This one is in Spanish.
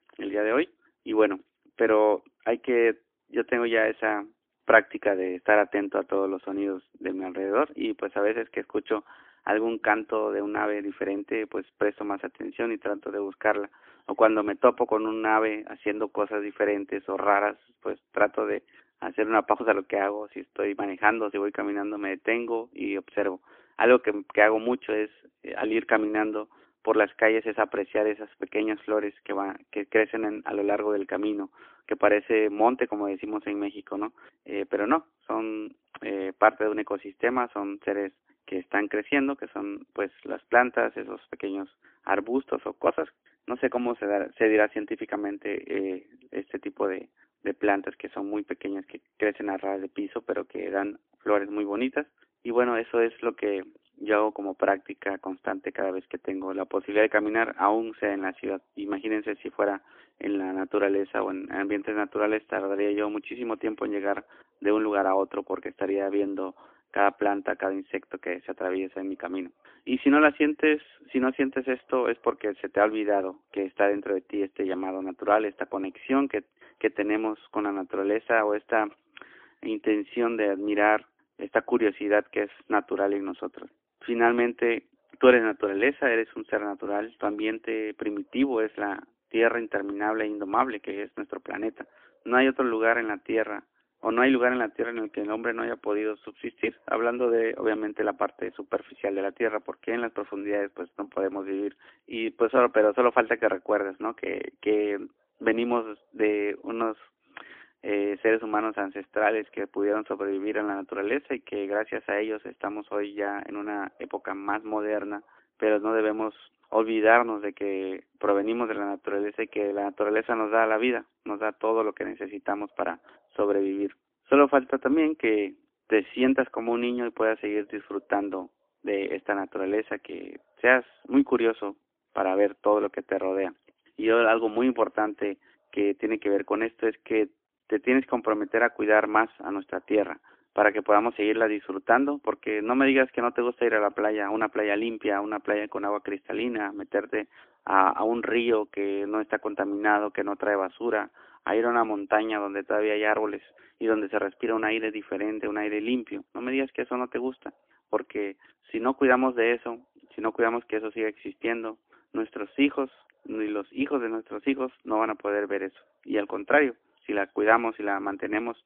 el día de hoy y bueno pero hay que yo tengo ya esa práctica de estar atento a todos los sonidos de mi alrededor y pues a veces que escucho algún canto de un ave diferente pues presto más atención y trato de buscarla o cuando me topo con un ave haciendo cosas diferentes o raras pues trato de hacer una pausa lo que hago si estoy manejando si voy caminando me detengo y observo algo que, que hago mucho es al ir caminando por las calles es apreciar esas pequeñas flores que va, que crecen en, a lo largo del camino, que parece monte, como decimos en México, ¿no? Eh, pero no, son eh, parte de un ecosistema, son seres que están creciendo, que son pues las plantas, esos pequeños arbustos o cosas. No sé cómo se, dar, se dirá científicamente eh, este tipo de, de plantas que son muy pequeñas, que crecen a ras de piso, pero que dan flores muy bonitas. Y bueno, eso es lo que yo hago como práctica constante cada vez que tengo la posibilidad de caminar, aun sea en la ciudad. Imagínense si fuera en la naturaleza o en ambientes naturales, tardaría yo muchísimo tiempo en llegar de un lugar a otro porque estaría viendo cada planta, cada insecto que se atraviesa en mi camino. Y si no la sientes, si no sientes esto, es porque se te ha olvidado que está dentro de ti este llamado natural, esta conexión que, que tenemos con la naturaleza o esta intención de admirar esta curiosidad que es natural en nosotros. Finalmente, tú eres naturaleza, eres un ser natural, tu ambiente primitivo es la tierra interminable e indomable que es nuestro planeta. No hay otro lugar en la tierra o no hay lugar en la tierra en el que el hombre no haya podido subsistir, hablando de obviamente la parte superficial de la tierra, porque en las profundidades pues no podemos vivir. Y pues ahora, pero solo falta que recuerdes, ¿no? que, que venimos de unos eh, seres humanos ancestrales que pudieron sobrevivir en la naturaleza y que gracias a ellos estamos hoy ya en una época más moderna pero no debemos olvidarnos de que provenimos de la naturaleza y que la naturaleza nos da la vida nos da todo lo que necesitamos para sobrevivir solo falta también que te sientas como un niño y puedas seguir disfrutando de esta naturaleza que seas muy curioso para ver todo lo que te rodea y algo muy importante que tiene que ver con esto es que te tienes que comprometer a cuidar más a nuestra tierra para que podamos seguirla disfrutando. Porque no me digas que no te gusta ir a la playa, a una playa limpia, a una playa con agua cristalina, a meterte a, a un río que no está contaminado, que no trae basura, a ir a una montaña donde todavía hay árboles y donde se respira un aire diferente, un aire limpio. No me digas que eso no te gusta. Porque si no cuidamos de eso, si no cuidamos que eso siga existiendo, nuestros hijos ni los hijos de nuestros hijos no van a poder ver eso. Y al contrario si la cuidamos y si la mantenemos,